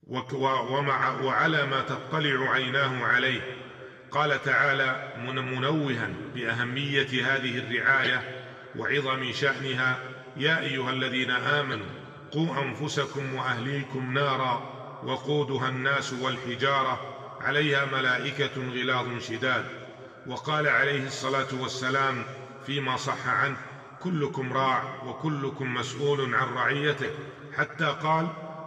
وكو ومع وعلى ما تطلع عيناه عليه قال تعالى منوها بأهمية هذه الرعاية وعظم شأنها يا أيها الذين آمنوا قوا أنفسكم وأهليكم نارا وقودها الناس والحجارة عليها ملائكة غلاظ شداد وقال عليه الصلاة والسلام فيما صح عنه: كلكم راع وكلكم مسؤول عن رعيته حتى قال: